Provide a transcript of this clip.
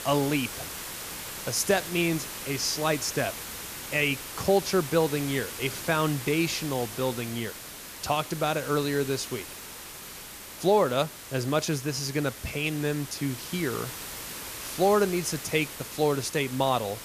a leap. A step means a slight step, a culture building year, a foundational building year. Talked about it earlier this week. Florida, as much as this is going to pain them to hear, Florida needs to take the Florida State model